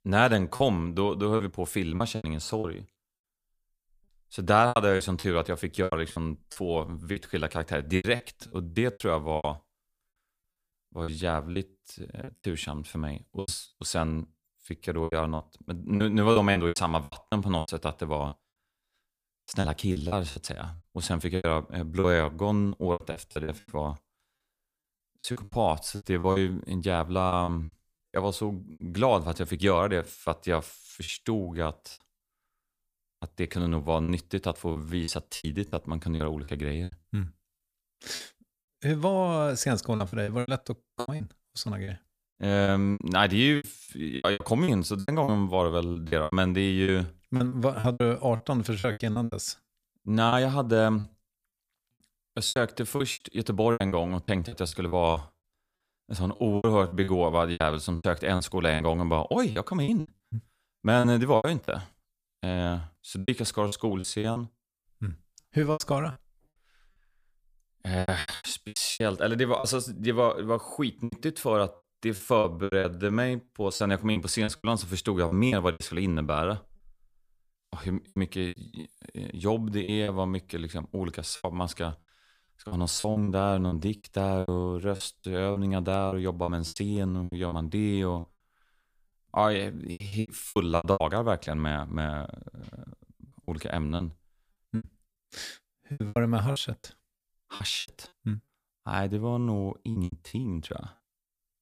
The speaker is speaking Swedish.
när den kom, då, då höll vi på att filma känningen sorg. Så där hade jag ju som tur att jag fick göra liksom två vittskilda karaktärer direkt. Och det tror jag var, var jävligt eh, tursamt för mig. Och, mm. och sen fick jag då göra något. Men nu, nu var de ändå i samma vatten på något sätt. Att det var snälla killar så att säga. Och sen fick jag göra Blå ögon året efter. Där jag fick vara psykopat. Så det var ju en jävla... Jag var så glad för att jag fick göra det. För att jag förstod att... Att det kunde nog vara nyttigt att få visa tidigt att man kan göra olika grejer. Mm. Hur var scenskolan för dig? Var det lätt att komma in och sådana grejer? Um, nej, det är ju... Jag, jag kom in, så den gången var det väl det då. Men det är ju... Men hade du 18 försök innan dess? Nej, jag hade... Jag sökte först Göteborg en gång och tänkte att jag skulle vara en sån oerhört begåvad jävel som sökte en skola en gång och bara oj, jag kom in. Mm. Men det var jag inte. Eh, så då gick jag i skolsen. skolscen. Mm. Hur var Skara? Eh, speciellt, eller det var, alltså, det, var, det var skitnyttigt för att det förberedde mig på, sen jag kom in på scenskolan så förstod jag mer vad det skulle innebära. Hur, hur mycket jobb det är, vad mycket liksom olika saker, man ska, ska ha någon sång där, någon dikt där och röstövningar där och jobba med en scen och hur gör man det. och Ja, fulla dagar verkligen med, med olika ämnen. Mm. Hur var det med haschet? Haschet? Mm. Nej, det var nog ingenting, tror jag.